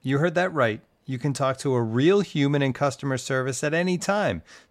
you heard that right. You can talk to a real human in customer service at any time.